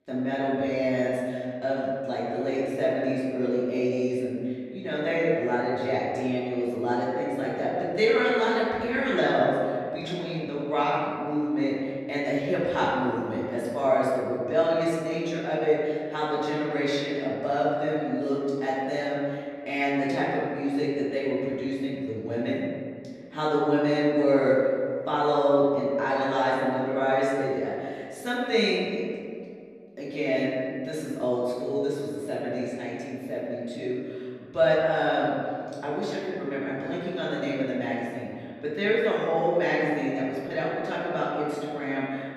the metal bands of like the late 70s early 80s and you know they a lot of jack daniels a lot of things like that but there are a lot of parallels between the rock movement and the hip hop movement as far as the rebellious nature of it how the generation above them looked at them and the type of music that they were producing, the women, how the women were followed and idolized and notarized. It uh, something, it, again, this is old school, this was the 70s, 1972, but um, i wish i could remember, i'm blanking on the name of the magazine, but there is a whole magazine that was put out. we talk about instagram.